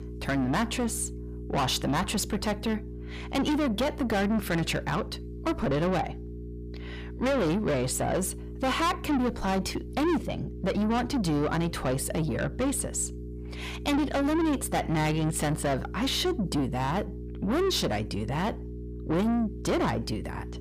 turn the mattress, Wash the mattress protector, and either get the garden furniture out or put it away. Really, Ray says, the hack can be applied to anything that you want to do on a twice a year basis. And it eliminates that nagging sense of, I should do that, when should I do that, when did I do that,